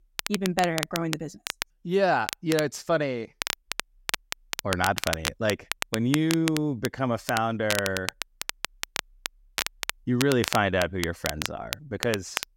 even better at growing the business. Yeah, you know, it's funny or not funny. Like when you become a founder you really find out who your friends are because